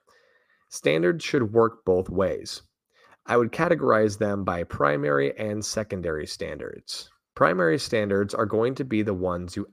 Standards should work both ways. I would categorize them by primary and secondary standards. Primary standards are going to be the ones you